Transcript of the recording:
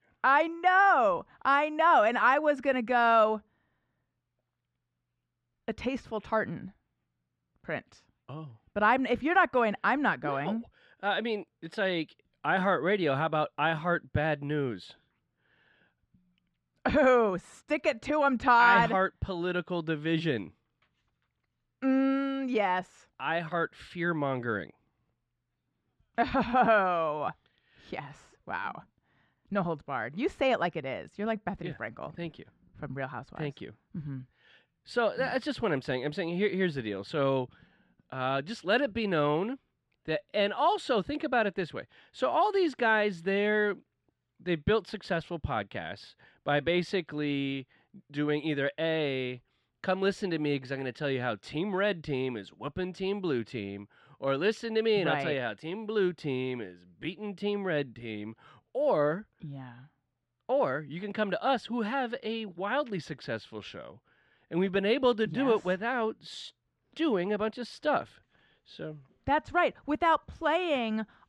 I know, I know, and I was gonna go A tasteful tartan print. Oh. But I'm if you're not going, I'm not going. Well, uh, I mean, it's like iHeartRadio, how about iHeart Bad News? Oh, stick it to 'em, Ty. IHeart political division. Mm, yes. I mongering. Oh, yes! Wow, no holds barred. You say it like it is. You're like Bethany Frankel. Yeah. Thank you from Real Housewives. Thank you. Mm-hmm. So yeah. that's just what I'm saying. I'm saying here, here's the deal. So uh, just let it be known that, and also think about it this way. So all these guys, they they built successful podcasts by basically doing either a come listen to me because i'm gonna tell you how team red team is whooping team blue team or listen to me and right. i'll tell you how team blue team is beating team red team or yeah or you can come to us who have a wildly successful show and we've been able to do yes. it without doing a bunch of stuff so. that's right without playing